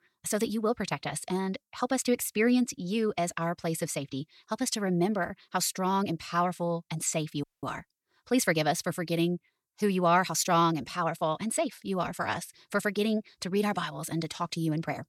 so that you will protect us and. Help us to experience you as our place of safety. Help us to remember how strong and powerful and safe you are. Please forgive us for forgetting who you are, how strong and powerful and safe you are for us, for forgetting to read our Bibles and to talk to you in prayer.